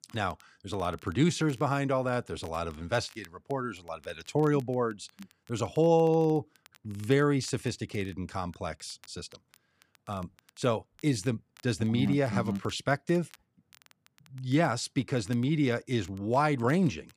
Now, there's a lot of producers behind all that. There's a lot of investigative reporters, a lot of editorial boards. There's a whole very sophisticated and complex system. Um, so, is the does the media mm-hmm. have a perspective? Yes, because the media is wide ranging.